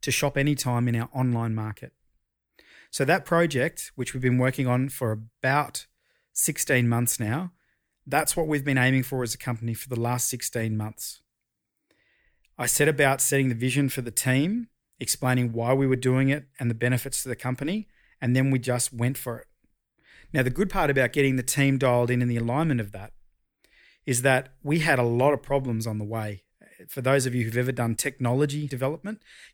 to shop anytime in our online market. So, that project, which we've been working on for about 16 months now, that's what we've been aiming for as a company for the last 16 months. I set about setting the vision for the team, explaining why we were doing it and the benefits to the company. And then we just went for it. Now, the good part about getting the team dialed in and the alignment of that is that we had a lot of problems on the way. For those of you who've ever done technology development,